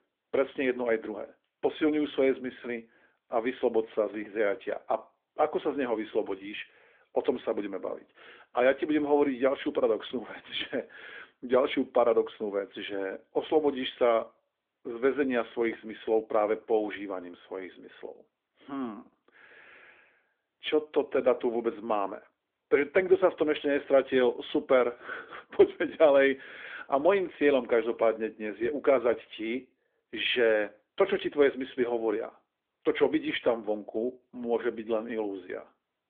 presne jedno aj druhé. Posilňuj svoje zmysly a vyslobod sa z ich zajatia. A ako sa z neho vyslobodíš, o tom sa budeme baviť. A ja ti budem hovoriť ďalšiu paradoxnú vec, že, ďalšiu paradoxnú vec, že oslobodíš sa zvezenia svojich zmyslov práve používaním svojich zmyslov. Hmm. Čo to teda tu vôbec máme? Takže ten, kto sa v tom ešte nestratil, super, poďme ďalej. A môjim cieľom každopádne dnes je ukázať ti, že to, čo ti tvoje zmysly hovoria, to, čo vidíš tam vonku, môže byť len ilúzia.